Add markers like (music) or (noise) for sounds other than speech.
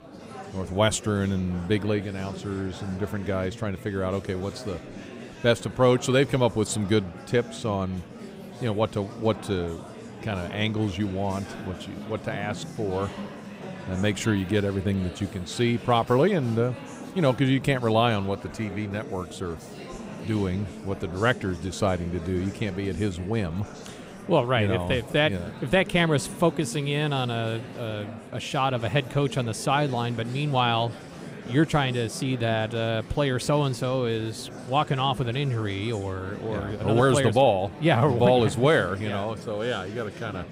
Northwestern and big league announcers and different guys trying to figure out, okay, what's the best approach. So they've come up with some good tips on, you know, what to what to kind of angles you want, what you what to ask for, and make sure you get everything that you can see properly. And uh, you know, because you can't rely on what the TV networks are doing, what the director is deciding to do. You can't be at his whim well, right, you know, if, they, if that, yeah. that camera is focusing in on a, a, a shot of a head coach on the sideline, but meanwhile you're trying to see that uh, player so and so is walking off with an injury or Or, yeah. another or where's the ball? yeah, yeah. the ball (laughs) is where, you yeah. know, so yeah, you gotta kind of